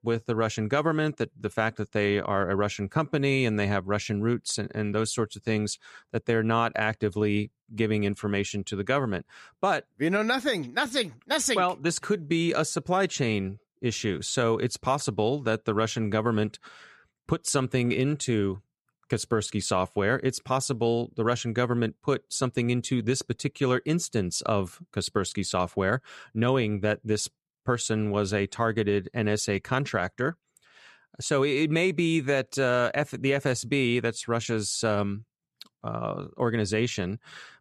with the Russian government, that the fact that they are a Russian company and they have Russian roots and, and those sorts of things, that they're not actively giving information to the government. But. You know, nothing, nothing, nothing. Well, this could be a supply chain issue. So it's possible that the Russian government put something into. Kaspersky software, it's possible the Russian government put something into this particular instance of Kaspersky software, knowing that this person was a targeted NSA contractor. So it may be that uh, F- the FSB, that's Russia's um, uh, organization,